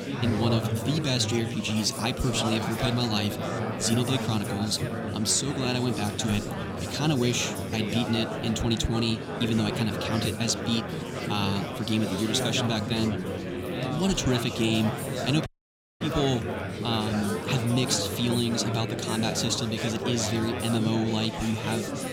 in one of the best JRPGs I personally have ever played in my life. Xenoblade Chronicles. I'm so glad I went back to it. I kind of wish I'd beaten it in 2020 even though I kind of count it as beat uh, for game of the year discussion back then but what a terrific game. I know people um, have mixed feelings about the combat system because it is very MMO-like where you have